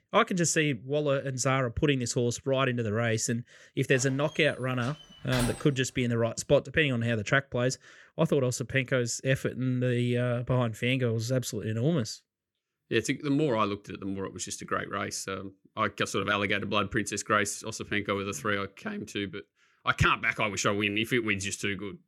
I can just see Waller and Zara putting this horse right into the race, and if there's a knockout runner um, that could just be in the right spot, depending on how the track plays, I thought Ossipenko's effort in the uh, behind Fango was absolutely enormous. Yeah, it's a, the more I looked at it, the more it was just a great race. Um, I sort of alligator blood, Princess Grace, Ossipenko were the three I came to, but I can't back. I wish I win. If it wins, just too good.